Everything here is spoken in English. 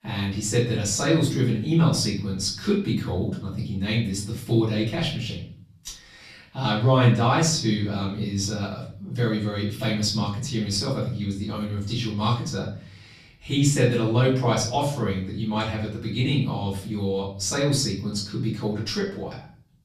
and he said that a sales driven email sequence could be called, and I think he named this the four day cash machine. Uh, Ryan Dice, who um, is a very, very famous marketeer himself, I think he was the owner of Digital Marketer, he said that a low price offering that you might have at the beginning of your sales sequence could be called a tripwire.